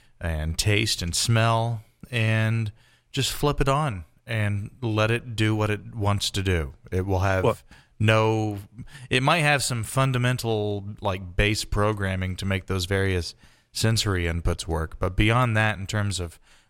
and taste and smell, and just flip it on and let it do what it wants to do. It will have what? no, it might have some fundamental, like base programming to make those various sensory inputs work. But beyond that, in terms of